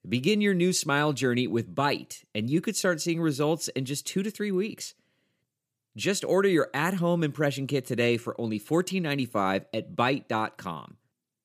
Begin your new smile journey with Bite, and you could start seeing results in just two to three weeks. Just order your at home impression kit today for only $14.95 at bite.com.